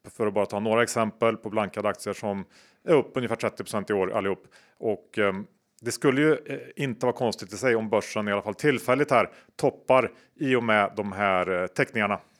för att bara ta några exempel på blankade aktier som är upp ungefär 30% i år allihop. Och, eh, det skulle ju eh, inte vara konstigt i sig om börsen i alla fall tillfälligt här toppar i och med de här eh, teckningarna.